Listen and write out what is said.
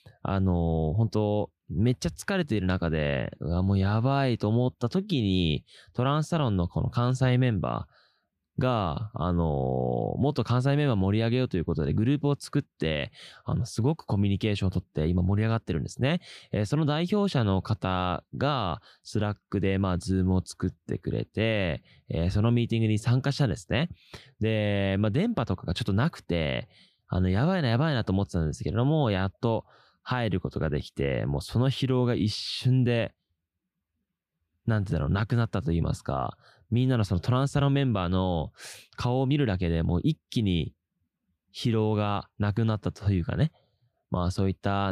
あの、本当めっちゃ疲れている中で、うわ、もうやばいと思った時に、トランスサロンのこの関西メンバー、が、あのー、もっと関西メンバー盛り上げようということでグループを作って、あの、すごくコミュニケーションをとって今盛り上がってるんですね。えー、その代表者の方がスラックでまあズームを作ってくれて、えー、そのミーティングに参加したんですね。で、まあ電波とかがちょっとなくて、あの、やばいなやばいなと思ってたんですけれども、やっと入ることができて、もうその疲労が一瞬で、なんてだろう、なくなったと言いますか、みんなのそのトランスサロンメンバーの顔を見るだけでもう一気に疲労がなくなったというかね。まあそういった